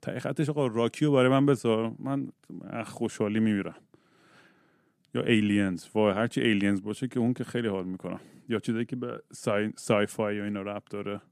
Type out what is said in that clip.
تا راکیو راکی برای من بزار من خوشحالی میمیرم یا ایلینز و هرچی ایلینز باشه که اون که خیلی حال میکنم یا چیزی که به سای, سای فای و اینا رب داره